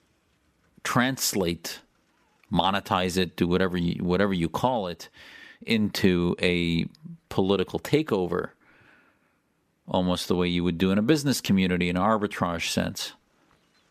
translate, monetize it, do whatever you, whatever you call it, into a political takeover, almost the way you would do in a business community, in an arbitrage sense.